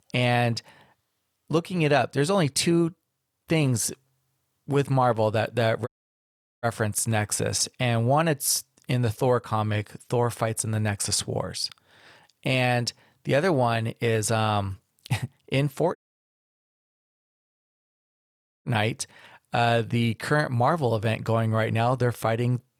and looking it up, there's only two things with Marvel that that reference Nexus. And one, it's in the Thor comic, Thor fights in the Nexus Wars, and the other one is um, in Fortnite, uh, the current Marvel event going right now, they're fighting